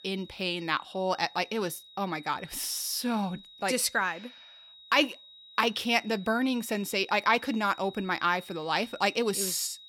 in pain that whole like it was oh my god it was so like – describe i I can't the burning sensation like I could not open my eye for the life. Like it was, it was